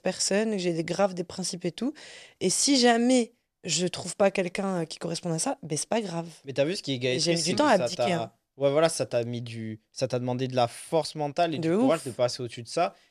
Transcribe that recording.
personne, que j'ai des graves des principes et tout et si jamais je trouve pas quelqu'un qui corresponde à ça, ce ben c'est pas grave. Mais tu as vu ce qui est gaïs J'ai eu du temps ça, à abdiquer, ça hein. Ouais voilà, ça t'a mis du ça t'a demandé de la force mentale et de du ouf. courage de passer au-dessus de ça